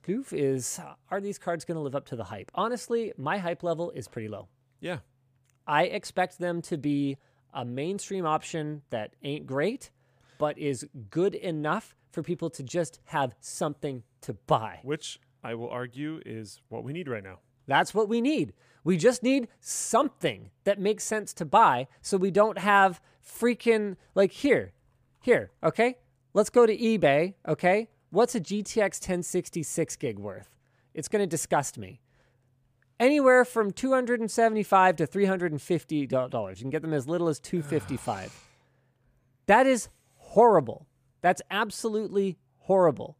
Poof is uh, are these cards gonna live up to the hype? Honestly, my hype level is pretty low. Yeah. I expect them to be a mainstream option that ain't great, but is good enough for people to just have something to buy. Which I will argue is what we need right now. That's what we need. We just need something that makes sense to buy, so we don't have freaking like here, here, okay? Let's go to eBay, okay? What's a GTX 1066 gig worth? It's gonna disgust me. Anywhere from 275 to $350, you can get them as little as $255. Ugh. That is horrible. That's absolutely horrible.